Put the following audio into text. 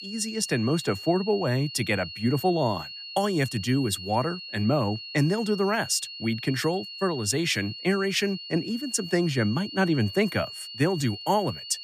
easiest and most affordable way to get a beautiful lawn. All you have to do is water and mow, and they'll do the rest: weed control, fertilization, aeration, and even some things you might not even think of. They'll do all of it,